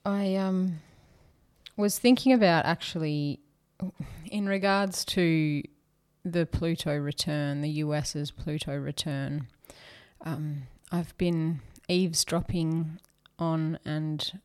I um, was thinking about actually in regards to the Pluto return, the US's Pluto return. Um, I've been eavesdropping on and.